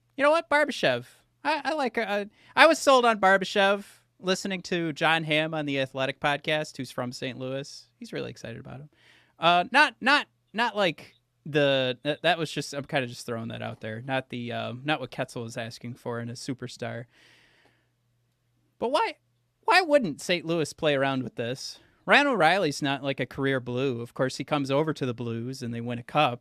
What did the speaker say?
You know what, barbachev I, I like. Uh, I was sold on barbachev Listening to John Hamm on the Athletic podcast, who's from St. Louis, he's really excited about him. Uh, not, not, not like the that was just i'm kind of just throwing that out there not the um uh, not what ketzel was asking for in a superstar but why why wouldn't st louis play around with this ryan o'reilly's not like a career blue of course he comes over to the blues and they win a cup